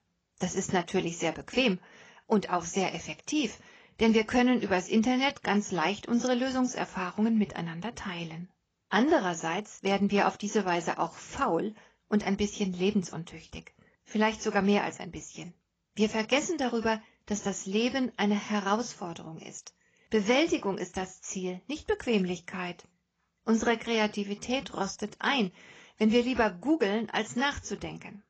Das ist natürlich sehr bequem und auch sehr effektiv, denn wir können über das Internet ganz leicht unsere Lösungserfahrungen miteinander teilen. Andererseits werden wir auf diese Weise auch faul und ein bisschen lebensuntüchtig, vielleicht sogar mehr als ein bisschen. Wir vergessen darüber, dass das Leben eine Herausforderung ist. Bewältigung ist das Ziel, nicht Bequemlichkeit. Unsere Kreativität rostet ein, wenn wir lieber googeln, als nachzudenken.